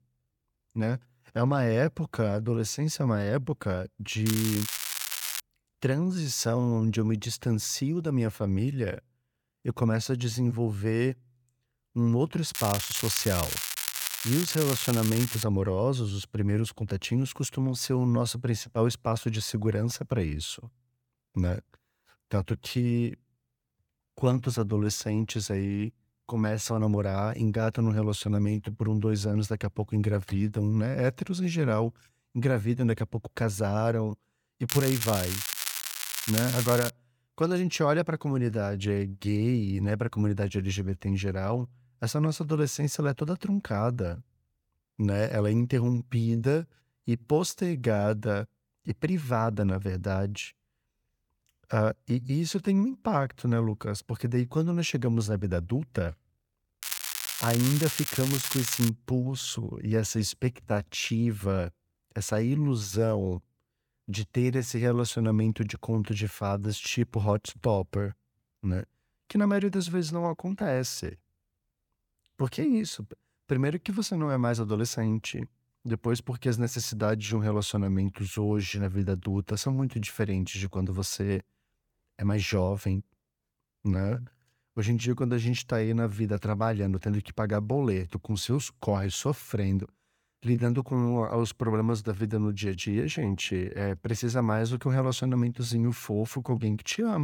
né? É uma época, a adolescência é uma época de... Transição, onde eu me distancio da minha família, eu começo a desenvolver um outro espaço social. E os relacionamentos amorosos, os primeiros contatinhos, costumam ser o nosso principal espaço de segurança para isso. Né? Tanto que quantos adolescentes aí começam a namorar, engatam no relacionamento por um, dois anos, daqui a pouco engravidam, né? héteros em geral engravidam, daqui a pouco casaram e por aí vai. Né? Agora, quando a gente olha para a comunidade gay, né? para a comunidade LGBT em geral, essa nossa adolescência ela é toda truncada. Né? Ela é interrompida e postergada e privada, na verdade. Uh, e, e isso tem um impacto, né, Lucas? Porque daí quando nós chegamos na vida adulta, ainda ficamos com esse impulso e essa expectativa, essa ilusão de ter esse relacionamento de conto de fadas tipo Hot Topper, né? Que na maioria das vezes não acontece. Por que é isso? Primeiro que você não é mais adolescente, depois porque as necessidades de um relacionamento hoje na vida adulta são muito diferentes de quando você é mais jovem, né? Hoje em dia quando a gente tá aí na vida trabalhando, tendo que pagar boleto, com seus corres sofrendo, Lidando com os problemas da vida no dia a dia, gente, é, precisa mais do que um relacionamentozinho fofo com alguém que te